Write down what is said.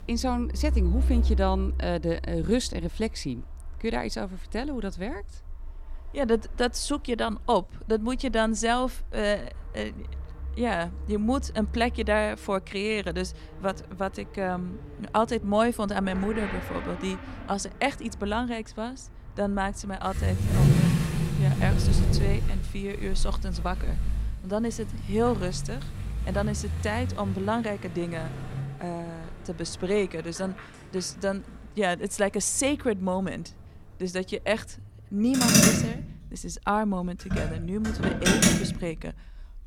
In zo'n setting, hoe vind je dan uh, de uh, rust en reflectie? Kun je daar iets over vertellen, hoe dat werkt? Ja, dat, dat zoek je dan op. Dat moet je dan zelf... Uh, uh, ja, je moet een plekje daarvoor creëren. Dus wat, wat ik um, altijd mooi vond aan mijn moeder bijvoorbeeld. Die als er echt iets belangrijks was, dan maakt ze mij altijd om uh, ja, ergens tussen twee en vier uur ochtends wakker. Want dan is het heel rustig. En dan is het tijd om belangrijke dingen uh, te bespreken. Dus dan Ja, dus dan, yeah, is like a sacred moment. Dus dat je echt, niemand is er. This is our moment together. Nu moeten we even bespreken.